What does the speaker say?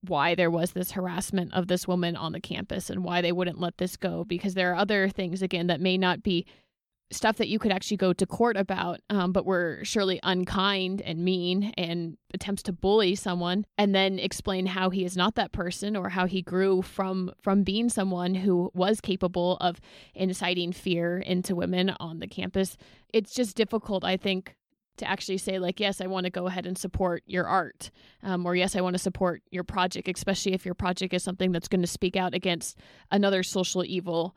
why there was this harassment of this woman on the campus and why they wouldn't let this go because there are other things again that may not be stuff that you could actually go to court about um, but were surely unkind and mean and attempts to bully someone and then explain how he is not that person or how he grew from, from being someone who was capable of inciting fear into women on the campus it's just difficult i think to actually say, like, yes, I want to go ahead and support your art, um, or yes, I want to support your project, especially if your project is something that's going to speak out against another social evil.